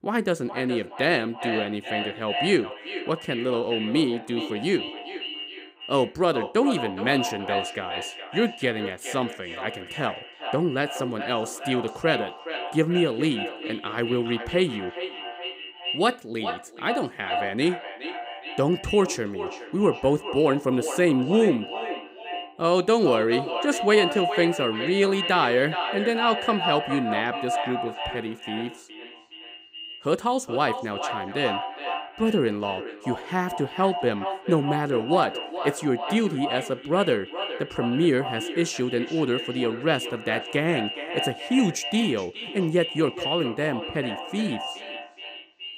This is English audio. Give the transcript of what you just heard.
Why doesn't any of them do anything to help you? What can little old me do for you? Oh brother, don't even mention those guys. You're getting at something, I can tell. Don't let someone else steal the credit. Give me a lead, and I will repay you. What leads? I don't have any. Don't torture me. We were both born from the same womb. Oh, don't worry. Just wait until things are really dire, and then I'll come help you nab this group of petty thieves. Herthal's wife now chimed in. Brother-in-law, you have to help him, no matter what. It's your duty as a brother. The Premier has issued an order for the arrest of that gang. It's a huge deal, and yet you're calling them petty thieves.